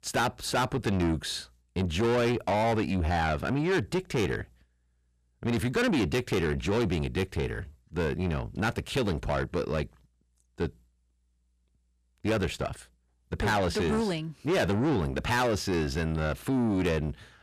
stop stop with the nukes enjoy all that you have i mean you're a dictator i mean if you're going to be a dictator enjoy being a dictator the you know not the killing part but like the the other stuff the, the palaces the ruling. yeah the ruling the palaces and the food and